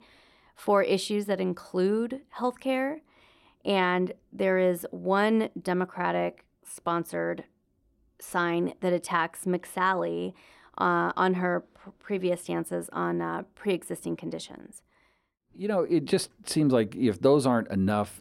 for issues that include health care. And there is one Democratic sponsored sign that attacks McSally uh, on her pr- previous stances on uh, pre existing conditions. You know, it just seems like if those aren't enough.